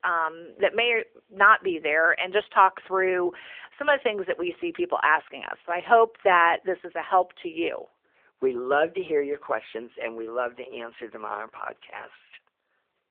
um, that may not be there and just talk through some of the things that we see people asking us. So I hope that this is a help to you. We love to hear your questions and we love to answer them on our podcast.